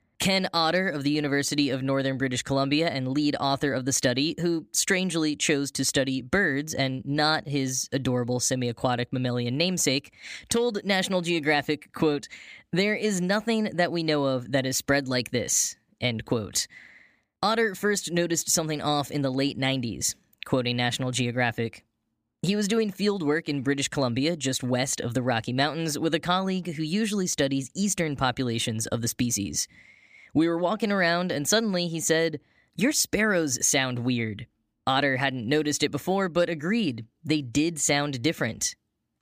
ken otter of the university of northern british columbia and lead author of the study, who strangely chose to study birds and not his adorable semi-aquatic mammalian namesake, told national geographic, quote, there is nothing that we know of that is spread like this, end quote. otter first noticed something off in the late 90s, quoting national geographic. he was doing field work in british columbia, just west of the rocky mountains, with a colleague who usually studies eastern populations of the species. We were walking around and suddenly he said, Your sparrows sound weird. Otter hadn't noticed it before, but agreed. They did sound different.